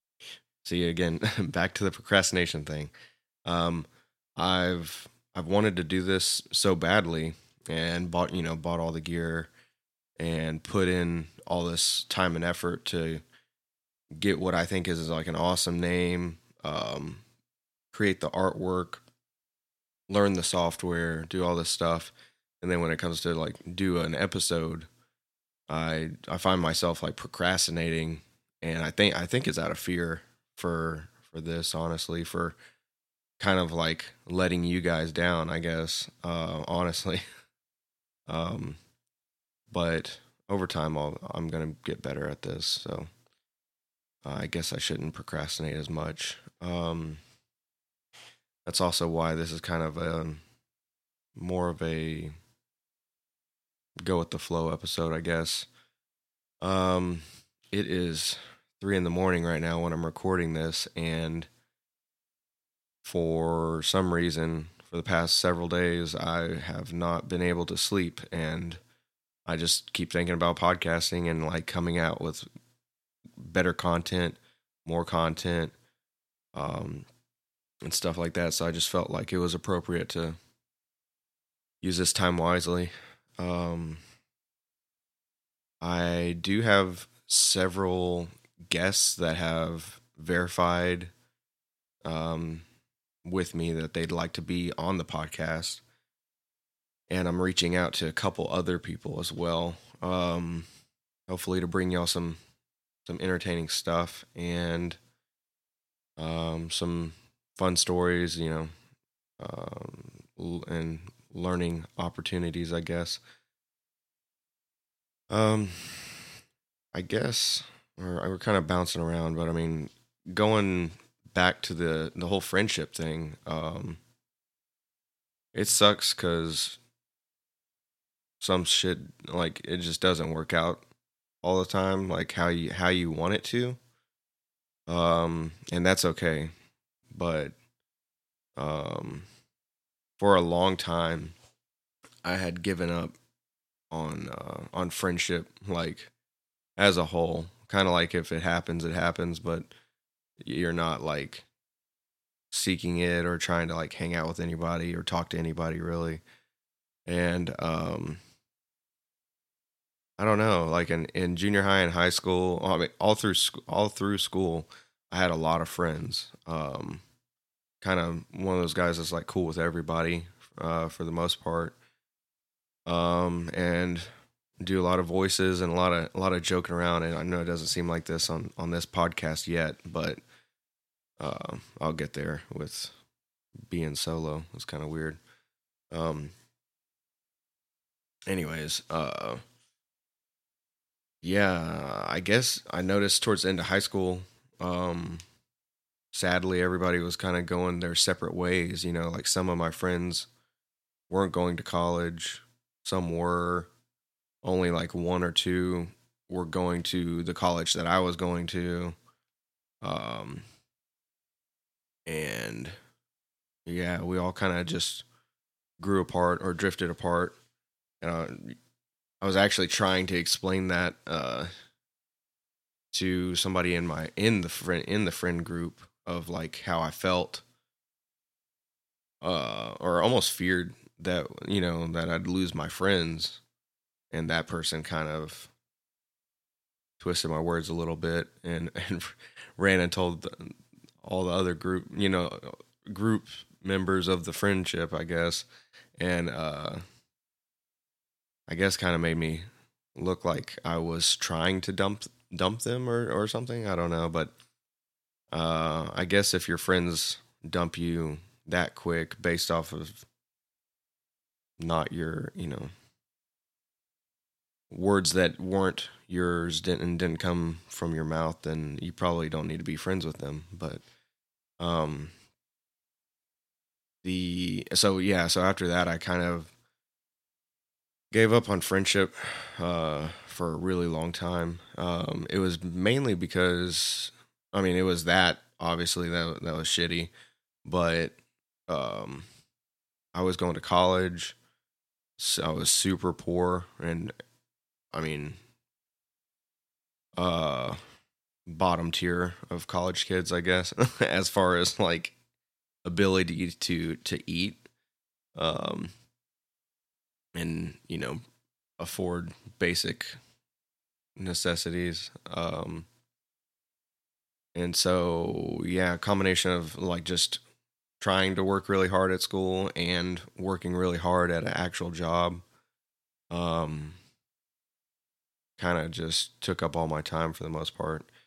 see, again, back to the procrastination thing. Um, I've. I've wanted to do this so badly, and bought you know bought all the gear, and put in all this time and effort to get what I think is like an awesome name, um, create the artwork, learn the software, do all this stuff, and then when it comes to like do an episode, I I find myself like procrastinating, and I think I think it's out of fear for for this honestly for. Kind of like letting you guys down, I guess. Uh, honestly, um, but over time, I'll, I'm gonna get better at this. So, I guess I shouldn't procrastinate as much. Um, that's also why this is kind of a more of a go with the flow episode, I guess. Um, it is three in the morning right now when I'm recording this, and. For some reason, for the past several days, I have not been able to sleep. And I just keep thinking about podcasting and like coming out with better content, more content, um, and stuff like that. So I just felt like it was appropriate to use this time wisely. Um, I do have several guests that have verified, um, with me that they'd like to be on the podcast and I'm reaching out to a couple other people as well um hopefully to bring y'all some some entertaining stuff and um some fun stories you know um l- and learning opportunities I guess um I guess we we're, were kind of bouncing around but I mean going Back to the the whole friendship thing. Um, it sucks because some shit like it just doesn't work out all the time, like how you how you want it to. Um, and that's okay. But um, for a long time, I had given up on uh, on friendship, like as a whole. Kind of like if it happens, it happens, but you're not like seeking it or trying to like hang out with anybody or talk to anybody really and um i don't know like in in junior high and high school I mean, all through sc- all through school i had a lot of friends um kind of one of those guys that's like cool with everybody uh for the most part um and do a lot of voices and a lot of a lot of joking around and i know it doesn't seem like this on on this podcast yet but uh I'll get there with being solo. It's kind of weird um anyways uh yeah, I guess I noticed towards the end of high school um sadly, everybody was kind of going their separate ways, you know, like some of my friends weren't going to college, some were only like one or two were going to the college that I was going to um. And yeah, we all kind of just grew apart or drifted apart. And I, I was actually trying to explain that uh, to somebody in my in the friend in the friend group of like how I felt, uh, or almost feared that you know that I'd lose my friends. And that person kind of twisted my words a little bit and and ran and told. The, all the other group, you know, group members of the friendship, I guess. And uh I guess kind of made me look like I was trying to dump dump them or or something. I don't know, but uh I guess if your friends dump you that quick based off of not your, you know, words that weren't yours didn't didn't come from your mouth, then you probably don't need to be friends with them, but um, the so yeah, so after that, I kind of gave up on friendship, uh, for a really long time. Um, it was mainly because I mean, it was that obviously that, that was shitty, but, um, I was going to college, so I was super poor, and I mean, uh, bottom tier of college kids I guess as far as like ability to to eat um, and you know afford basic necessities um and so yeah combination of like just trying to work really hard at school and working really hard at an actual job um kind of just took up all my time for the most part